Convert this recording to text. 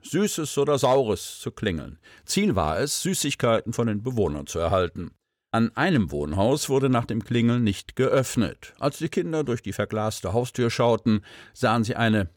Süßes oder Saures zu klingeln. Ziel war es, Süßigkeiten von den Bewohnern zu erhalten. An einem Wohnhaus wurde nach dem Klingeln nicht geöffnet. Als die Kinder durch die verglaste Haustür schauten, sahen sie eine